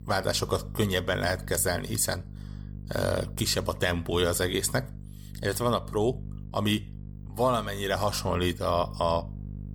könnyebben lehet kezelni, hiszen e, kisebb a tempója az egésznek. Egyet van a Pro, ami valamennyire hasonlít a, a